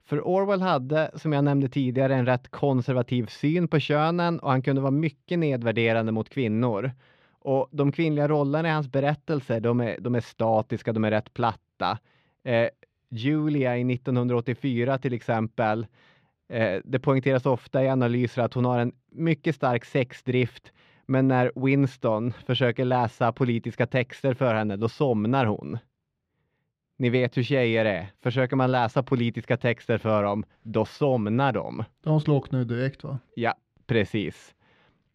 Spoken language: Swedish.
För Orwell hade, som jag nämnde tidigare, en rätt konservativ syn på könen och han kunde vara mycket nedvärderande mot kvinnor. Och de kvinnliga rollerna i hans berättelser de, de är statiska, de är rätt platta. Eh, Julia i 1984 till exempel Eh, det poängteras ofta i analyser att hon har en mycket stark sexdrift, men när Winston försöker läsa politiska texter för henne, då somnar hon. Ni vet hur tjejer är. Försöker man läsa politiska texter för dem, då somnar de. De slocknar ju direkt va? Ja, precis.